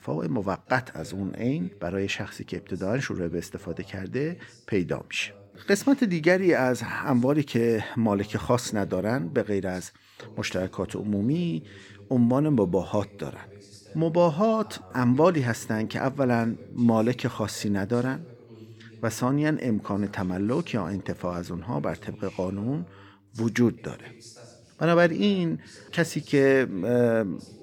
موقت از اون عین برای شخصی که ابتدا شروع به استفاده کرده پیدا میشه قسمت دیگری از اموالی که مالک خاص ندارند به غیر از مشترکات عمومی، عنوان مباهات دارند. مباهات اموالی هستند که اولا مالک خاصی ندارند و ثانیاً امکان تملک یا انتفاع از آنها بر طبق قانون وجود داره بنابراین کسی که